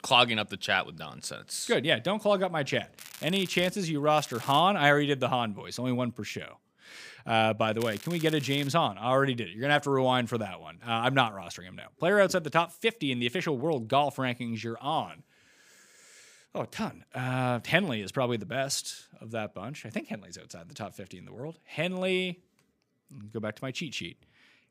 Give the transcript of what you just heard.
clogging up the chat with nonsense. Good. Yeah. Don't clog up my chat. Any chances you roster Han? I already did the Han voice. Only one per show. Uh, by the way, can we get a James on? I already did. You're going to have to rewind for that one. Uh, I'm not rostering him now. Player outside the top 50 in the official world golf rankings you're on. Oh, a ton. Uh, Henley is probably the best of that bunch. I think Henley's outside the top 50 in the world. Henley, go back to my cheat sheet.